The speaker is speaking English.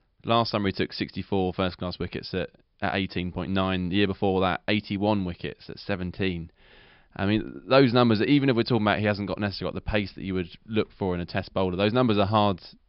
last summer he took 64 first class wickets at, at 18.9, the year before that, 81 wickets at 17. I mean, those numbers, even if we're talking about he hasn't got necessarily got the pace that you would look for in a test bowler, those numbers are hard